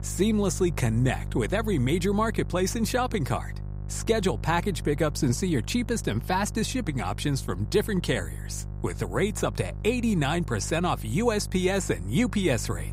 seamlessly connect with every major marketplace and shopping cart. Schedule package pickups and see your cheapest and fastest shipping options from different carriers. With rates up to 89% off USPS and UPS